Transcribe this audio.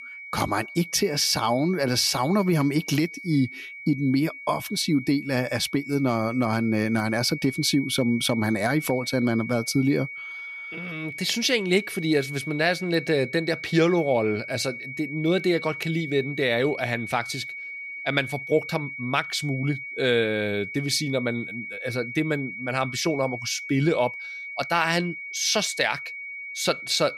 kommer han ikke til at savne, eller altså savner vi ham ikke lidt i, i den mere offensive del af, af spillet, når, når, han, når han er så defensiv, som, som han er, i forhold til, at han har været tidligere? Mm, det synes jeg egentlig ikke, fordi altså, hvis man er sådan lidt øh, den der pirlo-rolle, altså det, noget af det, jeg godt kan lide ved den, det er jo, at han faktisk at man får brugt ham maks muligt. Øh, det vil sige, at man, altså, man, man har ambitioner om at kunne spille op, og der er han så stærk, så, så,